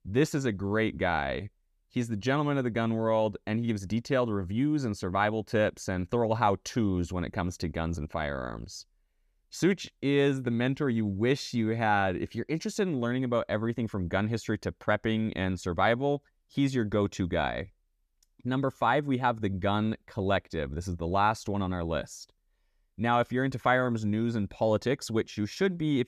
this is a great guy he's the gentleman of the gun world and he gives detailed reviews and survival tips and thorough how-to's when it comes to guns and firearms sooch is the mentor you wish you had if you're interested in learning about everything from gun history to prepping and survival He's your go to guy. Number five, we have the Gun Collective. This is the last one on our list. Now, if you're into firearms news and politics, which you should be